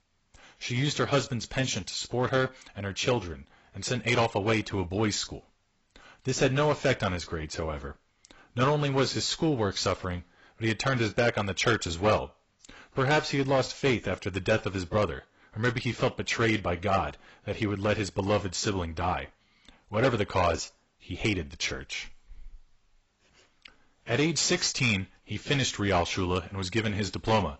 she used her husband's pension to support her and her children and sent adolf away to a boys school this had no effect on his grades however not only was his schoolwork suffering, but he had turned his back on the church as well. Perhaps he had lost faith after the death of his brother, or maybe he felt betrayed by God that he would let his beloved sibling die. Whatever the cause, he hated the church. At age 16, he finished Real and was given his diploma,